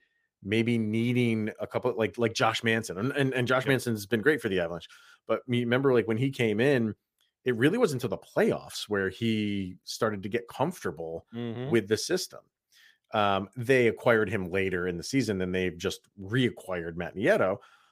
Maybe needing a couple like like Josh Manson and and, and Josh yep. Manson's been great for the Avalanche, but remember like when he came in, it really wasn't until the playoffs where he started to get comfortable mm-hmm. with the system. um They acquired him later in the season, then they just reacquired Matt Nieto,